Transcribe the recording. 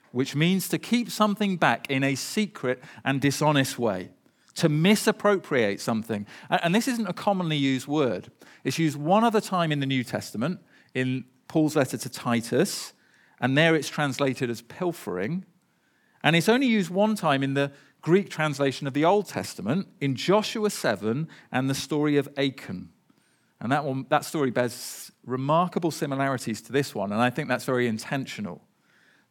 which means to keep something back in a secret and dishonest way. To misappropriate something. And this isn't a commonly used word. It's used one other time in the New Testament, in Paul's letter to Titus, and there it's translated as pilfering. And it's only used one time in the Greek translation of the Old Testament, in Joshua 7 and the story of Achan. And that, one, that story bears remarkable similarities to this one, and I think that's very intentional.